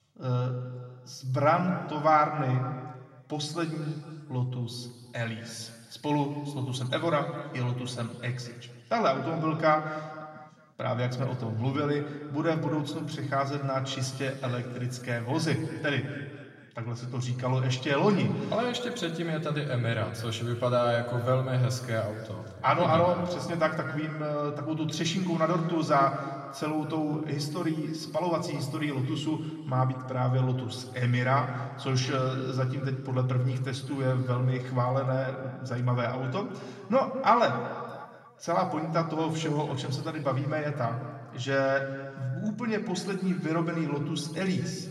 zbran bran továrny poslední Lotus Elise. Spolu s Lotusem Evora i Lotusem Exige. Tahle automobilka právě jak jsme o tom mluvili, bude v budoucnu přecházet na čistě elektrické vozy. Tedy, takhle se to říkalo ještě loni. Ale ještě předtím je tady Emira, což vypadá jako velmi hezké auto. Ano, ano, přesně tak, takovým, takovou tu třešínkou na dortu za celou tou historii, spalovací historii Lotusu, má být právě Lotus Emira, což zatím teď podle prvních testů je velmi chválené, zajímavé auto. No, ale... Celá pointa toho všeho, o čem se tady bavíme, je ta, že v úplně poslední vyrobený Lotus Elise